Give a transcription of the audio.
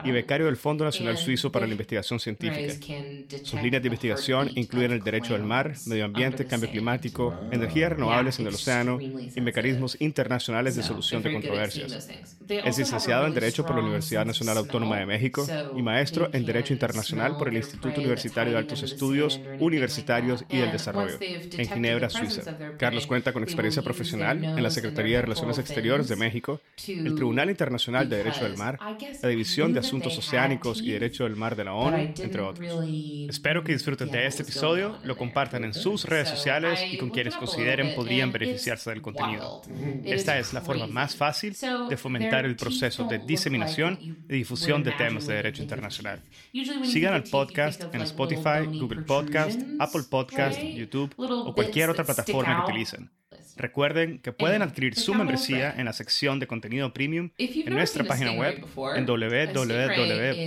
y becario del Fondo Nacional Suizo para la Investigación Científica. Sus líneas de investigación incluyen el derecho al mar, medio ambiente, cambio climático, energías renovables en el océano y mecanismos internacionales de solución de controversias. Es licenciado en Derecho por la Universidad Nacional Autónoma de México y maestro en Derecho Internacional por el Instituto Universitario de Altos Estudios, Universitarios y del Desarrollo, en Ginebra, Suiza. Carlos cuenta con experiencia profesional en la Secretaría de Relaciones Exteriores de México, el Tribunal Internacional de Derecho del Mar, la División de Asuntos Oceánicos y Derecho del Mar de la ONU, entre otros. Espero que disfruten de este episodio, lo compartan en sus redes sociales y con quienes consideren podrían beneficiarse del contenido. Esta es la forma más fácil de fomentar el proceso de diseminación y difusión de temas de derecho internacional. Sigan al podcast en Spotify, Google Podcast, Apple Podcast, YouTube. O cualquier otra plataforma que utilicen. Recuerden que pueden adquirir su membresía en la sección de contenido premium en nuestra página web en